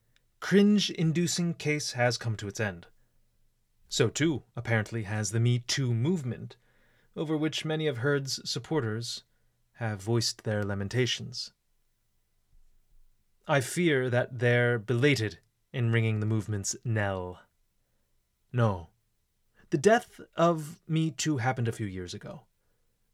cringe inducing case has come to its end so too apparently has the me too movement over which many of heard's supporters have voiced their lamentations i fear that they're belated in ringing the movement's knell. no the death of me too happened a few years ago